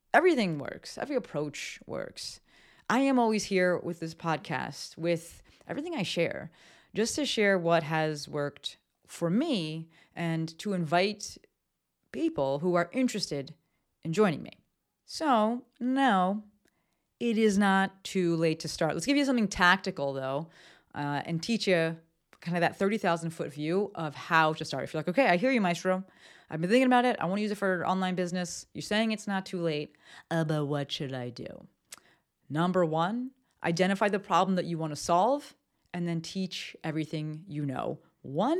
everything works, every approach works. I am always here with this podcast, with everything I share, just to share what has worked for me and to invite people who are interested in joining me. So now, it is not too late to start. Let's give you something tactical though, uh, and teach you kind of that 30,000 foot view of how to start. If you're like, okay, I hear you, Maestro. I've been thinking about it. I want to use it for online business. You're saying it's not too late. Uh, but what should I do? Number one, identify the problem that you want to solve and then teach everything you know